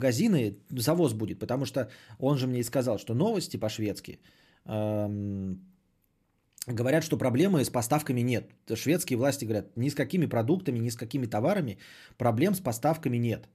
завоз будет, потому что он же мне и сказал, что новости по-шведски… Говорят, что проблемы с поставками нет. Шведские власти говорят, ни с какими продуктами, ни с какими товарами проблем с поставками нет.